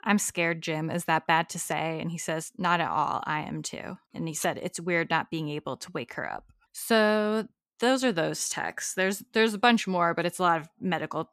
i'm scared jim is that bad to say and he says not at all i am too and he said it's weird not being able to wake her up so those are those texts there's there's a bunch more but it's a lot of medical